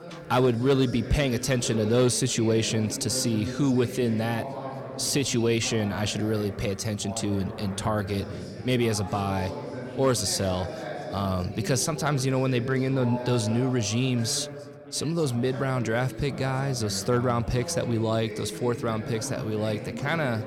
I would really be paying attention to those situations to see who within that situation I should really pay attention to and, and target maybe as a buy or as a sell. Um, because sometimes, you know, when they bring in the, those new regimes, some of those mid round draft pick guys, those third round picks that we like, those fourth round picks that we like, they kinda